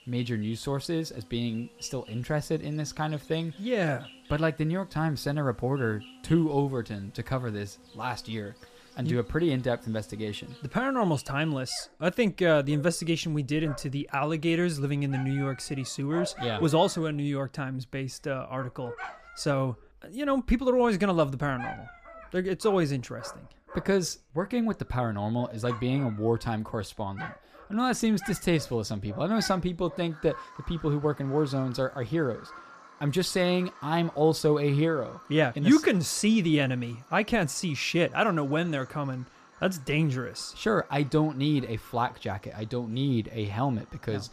major news sources as being still interested in this kind of thing. Yeah. But like the New York Times sent a reporter to Overton to cover this last year and you, do a pretty in depth investigation. The paranormal is timeless. I think uh, the investigation we did into the alligators living in the New York City sewers yeah. was also a New York Times based uh, article. So, you know, people are always going to love the paranormal. It's always interesting. Because working with the paranormal is like being a wartime correspondent. I know that seems distasteful to some people. I know some people think that the people who work in war zones are, are heroes. I'm just saying I'm also a hero. Yeah, you this. can see the enemy. I can't see shit. I don't know when they're coming. That's dangerous. Sure, I don't need a flak jacket. I don't need a helmet because